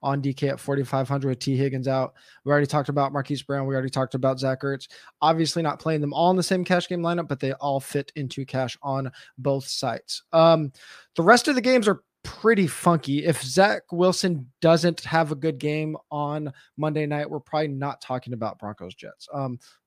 on DK at 4,500 with T. Higgins out. We already talked about Marquise Brown. We already talked about Zach Ertz. Obviously, not playing them all in the same cash game lineup, but they all fit into cash on both sides. Um, the rest of the games are. Pretty funky. If Zach Wilson doesn't have a good game on Monday night, we're probably not talking about Broncos Jets. Um,